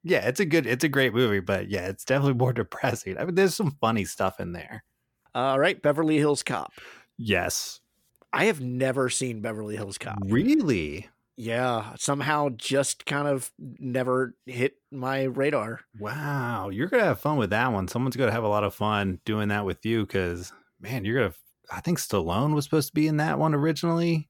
Yeah, it's a good, it's a great movie, but yeah, it's definitely more depressing. I mean, there's some funny stuff in there. All right. Beverly Hills Cop. Yes. I have never seen Beverly Hills Cop. Really? Yeah. Somehow just kind of never hit my radar. Wow. You're gonna have fun with that one. Someone's gonna have a lot of fun doing that with you, because man, you're gonna f- I think Stallone was supposed to be in that one originally.